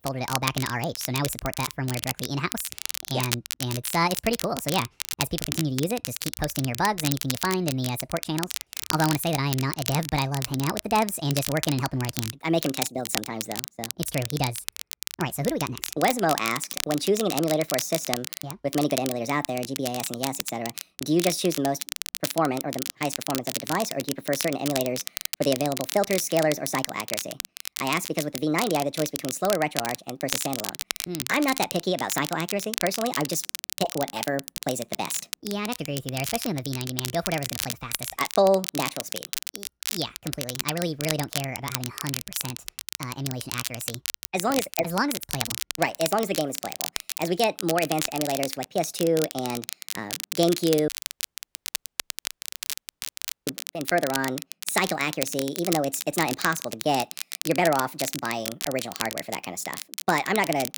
folded it all back into RH. So now we support that firmware directly in-house and yeah. and it's uh, it's pretty cool so yeah as people continue to use it just keep posting your bugs and anything you find in the uh, support channels although I want to say that I am not a dev but I love hanging out with the devs and just working and helping where I can I make him test builds sometimes though so it's true he does all right so who do we got next Wesmo asked when choosing an emulator for a system yeah with many good emulators out there GBA SNES etc do you just choose the most Performant or the highest performance of the device, or do you prefer certain emulators for the available filters, scalers, or cycle accuracy? I ask because with the V90, I have the choice between slower retroarch and versus standalone. Hmm. I'm not that picky about cycle accuracy personally, I would just pick whatever plays it the best. Yeah, I'd have to agree with you there, especially on the V90. Man, go for whatever is going to play the fastest at full natural speed. Yeah, completely. I really, really don't care about having hundred uh, percent emulation accuracy. As long as, as, as long as it's playable, right? As long as the game is playable. As we get more advanced emulators for like PS2 and uh, GameCube and further on, cycle accuracy. Even though it's it's not impossible to get, you're better off just buying original hardware for that kind of stuff. But I'm not gonna,